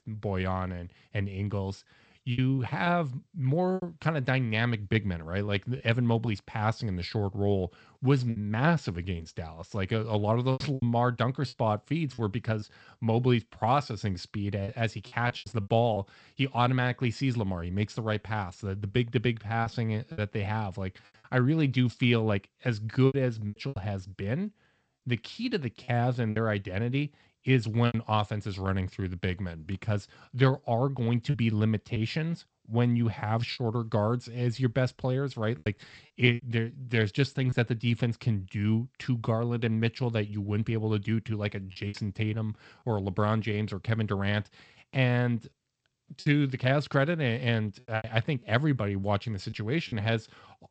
Boyan and, and Ingles. You have more kind of dynamic big men, right? Like the Evan Mobley's passing in the short role was massive against Dallas. Like a, a lot of those Lamar Dunker spot feeds were because Mobley's processing speed as he catches the ball, he automatically sees Lamar. He makes the right pass, the, the big to the big passing that they have. Like, I really do feel like, as good as Mitchell has been, the key to the Cavs and their identity. Is when offense is running through the big men because there are going to be limitations when you have shorter guards as your best players, right? Like it, there, there's just things that the defense can do to Garland and Mitchell that you wouldn't be able to do to like a Jason Tatum or a LeBron James or Kevin Durant, and to the Cavs' credit, and I, I think everybody watching the situation has